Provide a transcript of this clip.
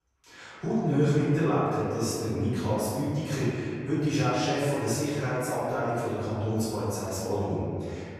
Heute miterlebt hat das der Niklas Büttiker. Heute ist er Chef der Sicherheitsabteilung der Kantonspolizei Solodun.